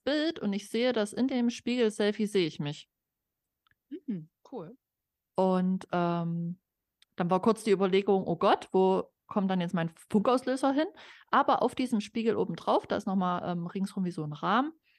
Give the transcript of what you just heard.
Bild und ich sehe, dass in dem Spiegel-Selfie sehe ich mich. Mhm, cool. Und. Ähm, dann war kurz die Überlegung, oh Gott, wo kommt dann jetzt mein Funkauslöser hin? Aber auf diesem Spiegel oben drauf, da ist nochmal ähm, ringsrum wie so ein Rahmen.